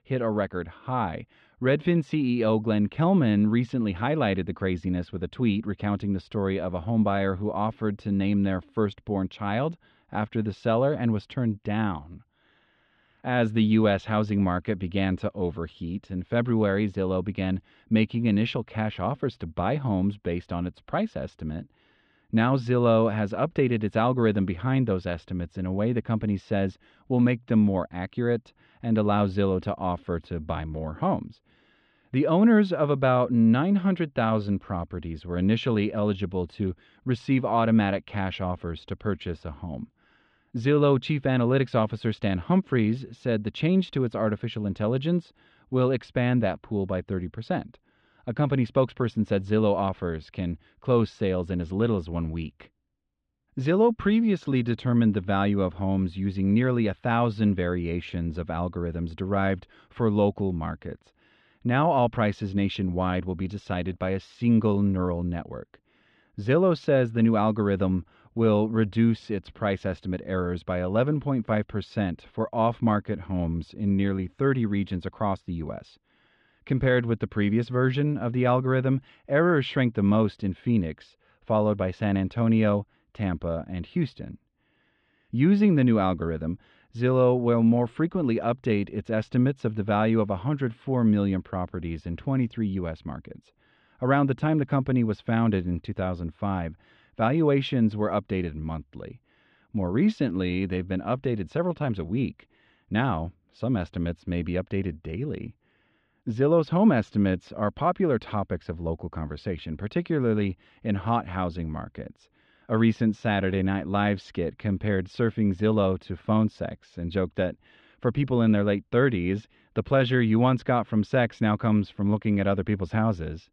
hit a record high. Redfin CEO Glenn Kelman recently highlighted the craziness with a tweet recounting the story of a home homebuyer who offered to name their firstborn child after the seller and was turned down. As the U.S. housing market began to overheat, in February Zillow began making initial cash offers to buy homes based on its price estimate. Now Zillow has updated its algorithm behind those estimates in a way the company says will make them more accurate and allow Zillow to offer to buy more homes. The owners of about 900,000 properties were initially eligible to receive automatic cash offers to purchase a home. Zillow Chief Analytics Officer Stan Humphreys said the change to its artificial intelligence will expand that pool by 30%. A company spokesperson said Zillow offers can close sales in as little as one week. Zillow previously determined the value of homes using nearly a thousand variations of algorithms derived for local markets. Now all prices nationwide will be decided by a single neural network. Zillow says the new algorithm will reduce its price estimate errors by 11.5% for off market homes in nearly 30 regions across the U.S. Compared with the previous version of the algorithm, errors shrank the most in Phoenix, followed by San Antonio, Tampa, and Houston. Using the new algorithm, Zillow will more frequently update its estimates of the value of 104 million properties in 23 U.S. markets. Around the time the company was founded in 2005, valuations were updated monthly. More recently, they've been updated several times a week. Now, some estimates may be updated daily. Zillow's home estimates are popular topics of local conversation, particularly in hot housing markets. A recent Saturday Night Live skit compared surfing Zillow to phone sex and joked that, for people in their late 30s, the pleasure you once got from sex now comes from looking at other people's houses.